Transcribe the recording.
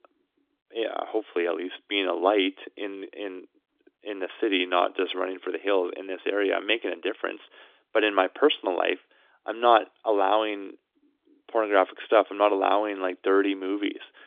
yeah, hopefully at least being a light in in in the city, not just running for the hills in this area. I'm making a difference. But in my personal life, I'm not allowing pornographic stuff. I'm not allowing like dirty movies.